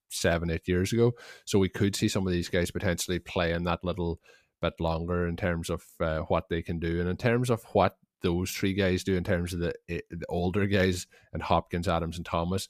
seven eight years ago so we could see some of these guys potentially play in that little bit longer in terms of uh, what they can do and in terms of what those three guys do in terms of the, the older guys and hopkins adams and thomas